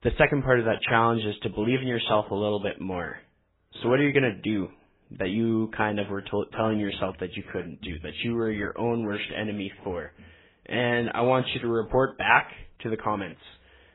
the second part of that challenge is to believe in yourself a little bit more so what are you going to do that you kind of were t- telling yourself that you couldn't do, that you were your own worst enemy for. And I want you to report back to the comments.